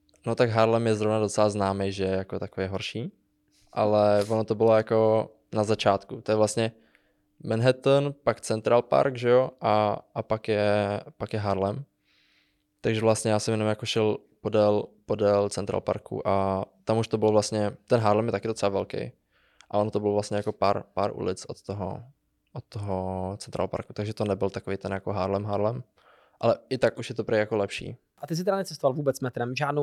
No tak Harlem je zrovna docela známý, že je jako takový horší, ale ono to bylo jako na začátku. To je vlastně Manhattan, pak Central Park, že jo, a, a pak je, pak je Harlem. Takže vlastně já jsem jenom jako šel podél, podél Central Parku a tam už to bylo vlastně, ten Harlem je taky docela velký. A ono to bylo vlastně jako pár, pár, ulic od toho, od toho Central Parku, takže to nebyl takový ten jako Harlem Harlem. Ale i tak už je to pro jako lepší. A ty jsi teda necestoval vůbec metrem,